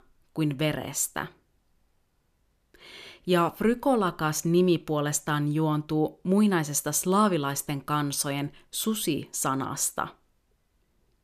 kuin verestä. Ja Frykolakas nimi puolestaan juontuu muinaisesta slaavilaisten kansojen susi-sanasta.